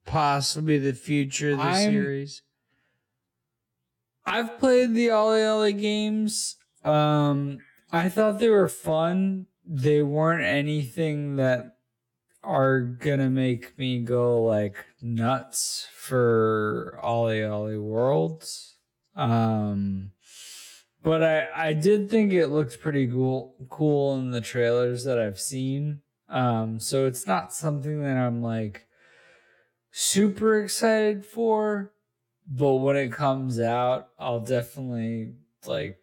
Possibly the future of the I'm, series. I've played the Ollie Ollie games. Um, I thought they were fun. They weren't anything that are gonna make me go like nuts for Ollie Ollie Worlds. Um, but I, I did think it looks pretty cool, cool in the trailers that I've seen. Um, so it's not something that I'm like super excited for. But when it comes out, I'll definitely